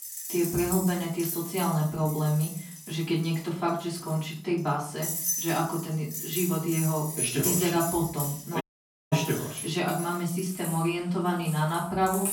tie prehlbené, tie sociálne problémy, že keď niekto fakt, že skončí v tej báse, že ako ten život jeho Ešte vyzerá horší. potom. No, Ešte horší. Že Ak máme systém orientovaný na nápravu,